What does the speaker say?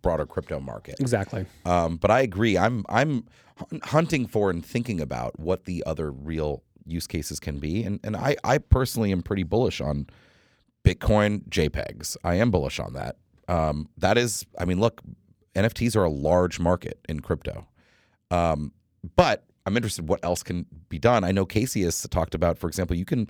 broader crypto market. Exactly. Um, but I agree. I'm I'm hunting for and thinking about what the other real use cases can be, and and I I personally am pretty bullish on Bitcoin JPEGs. I am bullish on that. Um, that is, I mean, look, NFTs are a large market in crypto, um, but I'm interested what else can be done. I know Casey has talked about, for example, you can